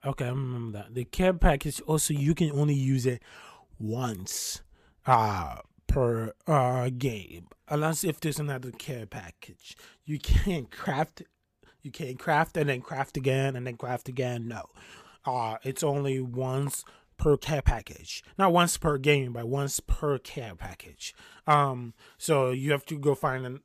okay, I remember that the care package. Also, you can only use it once uh per uh game, unless if there's another care package, you can't craft, you can't craft and then craft again and then craft again. No. Uh it's only once per care package. Not once per game, but once per care package. Um so you have to go find an